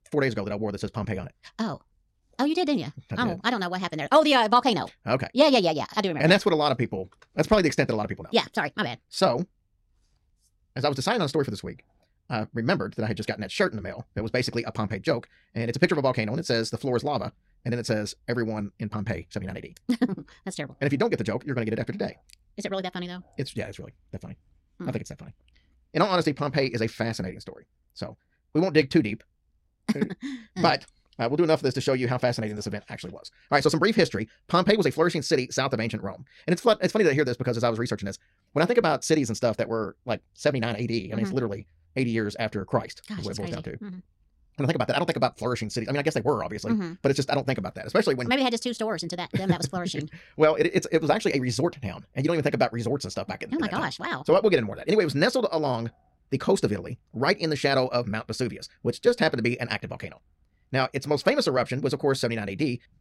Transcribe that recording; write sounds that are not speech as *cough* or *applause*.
four days ago that I wore that says Pompeii on it. Oh, oh, you did, didn't you? *laughs* I oh, did. I don't know what happened there. Oh, the uh, volcano. Okay. Yeah, yeah, yeah, yeah. I do remember. And that. that's what a lot of people. That's probably the extent that a lot of people know. Yeah. Sorry, my bad. So. As I was deciding on a story for this week, I remembered that I had just gotten that shirt in the mail that was basically a Pompeii joke. And it's a picture of a volcano and it says the floor is lava, and then it says, Everyone in Pompeii, 79 AD. *laughs* That's terrible. And if you don't get the joke, you're gonna get it after today. Is it really that funny though? It's yeah, it's really that funny. Mm. I think it's that funny. In all honesty, Pompeii is a fascinating story. So, we won't dig too deep, *laughs* but uh, we'll do enough of this to show you how fascinating this event actually was. All right, so some brief history. Pompeii was a flourishing city south of ancient Rome. And it's, fl- it's funny to hear this because as I was researching this, when I think about cities and stuff that were like 79 AD, mm-hmm. I mean, it's literally 80 years after Christ, Gosh, is what it boils crazy. down to. Mm-hmm. When I think about that, I don't think about flourishing cities. I mean, I guess they were obviously, mm-hmm. but it's just I don't think about that, especially when maybe they had just two stores. Into that, them that was flourishing. *laughs* well, it it's it was actually a resort town, and you don't even think about resorts and stuff back in. Oh my in that gosh! Time. Wow. So we'll get into more of that. Anyway, it was nestled along the coast of Italy, right in the shadow of Mount Vesuvius, which just happened to be an active volcano. Now, its most famous eruption was, of course, 79 AD,